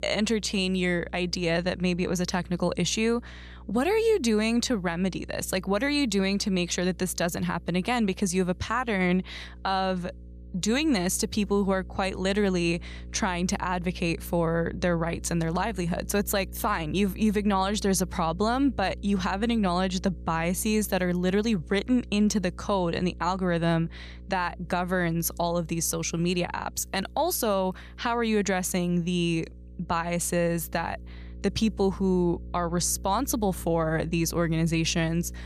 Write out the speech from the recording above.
entertain your idea that maybe it was a technical issue, what are you doing to remedy this? Like, what are you doing to make sure that this doesn't happen again? Because you have a pattern of doing this to people who are quite literally trying to advocate for their rights and their livelihood. So it's like fine, you've you've acknowledged there's a problem, but you haven't acknowledged the biases that are literally written into the code and the algorithm that governs all of these social media apps. And also, how are you addressing the biases that the people who are responsible for these organizations,